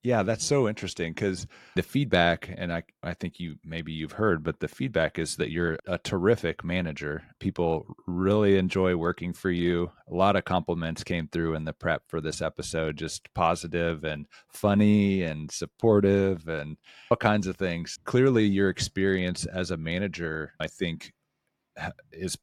Yeah, that's so interesting because the feedback, and I I think you maybe you've heard, but the feedback is that you're a terrific manager. People really enjoy working for you. A lot of compliments came through in the prep for this episode, just positive and funny and supportive and all kinds of things. Clearly, your experience as a manager, I think is